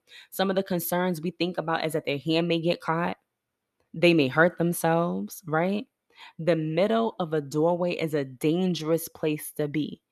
Some of the concerns we think about is that their hand may get caught, they may hurt themselves, right? The middle of a doorway is a dangerous place to be.